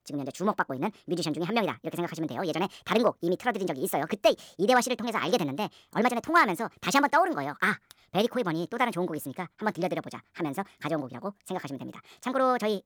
지금 현재 주목받고 있는 뮤지션 중에한 명이다. 이렇게 생각하시면 돼요. 예전에 다른 곡 이미 틀어드린 적이 있어요. 그때 이대화 씨를 통해서 알게 됐는데 얼마 전에 통화하면서 다시 한번 떠오른 거예요. 아 베리코이버니 또 다른 좋은 곡이 있으니까 한번 들려드려 보자 하면서 가져온 곡이라고 생각하시면 됩니다. 참고로 저희